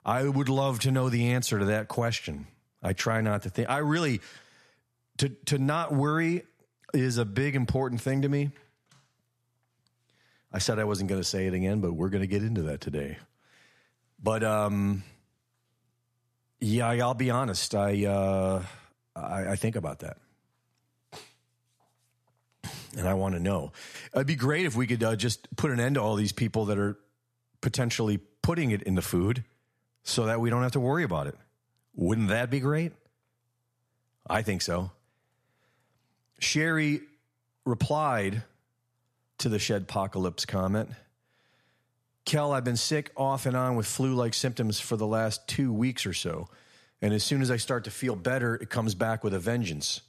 I would love to know the answer to that question. I try not to think i really to to not worry. Is a big important thing to me. I said I wasn't going to say it again, but we're going to get into that today. But um, yeah, I'll be honest. I, uh, I, I think about that. And I want to know. It'd be great if we could uh, just put an end to all these people that are potentially putting it in the food so that we don't have to worry about it. Wouldn't that be great? I think so sherry replied to the shed apocalypse comment kel i've been sick off and on with flu-like symptoms for the last two weeks or so and as soon as i start to feel better it comes back with a vengeance